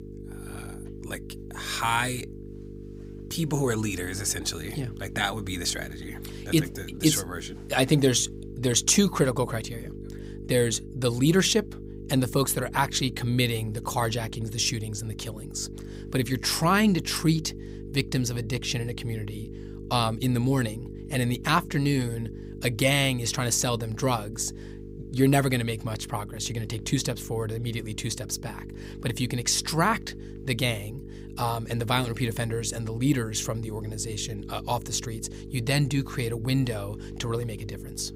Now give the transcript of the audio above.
like high people who are leaders essentially? Yeah. like that would be the strategy. That's it, like the, the short version. I think there's there's two critical criteria. There's the leadership and the folks that are actually committing the carjackings, the shootings, and the killings. But if you're trying to treat victims of addiction in a community um, in the morning and in the afternoon a gang is trying to sell them drugs, you're never going to make much progress. You're going to take two steps forward and immediately two steps back. But if you can extract the gang um, and the violent repeat offenders and the leaders from the organization uh, off the streets, you then do create a window to really make a difference.